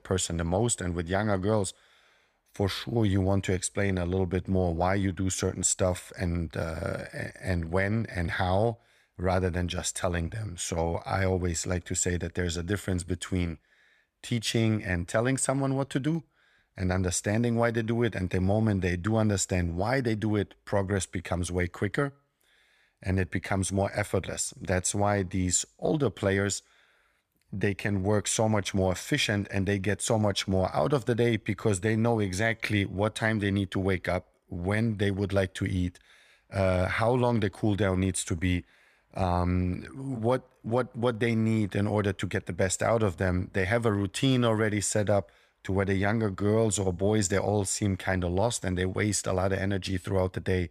person the most. And with younger girls, for sure, you want to explain a little bit more why you do certain stuff and, uh, and when and how rather than just telling them. So I always like to say that there's a difference between teaching and telling someone what to do and understanding why they do it and the moment they do understand why they do it progress becomes way quicker and it becomes more effortless that's why these older players they can work so much more efficient and they get so much more out of the day because they know exactly what time they need to wake up when they would like to eat uh, how long the cooldown needs to be um what, what what they need in order to get the best out of them. They have a routine already set up to where the younger girls or boys they all seem kind of lost and they waste a lot of energy throughout the day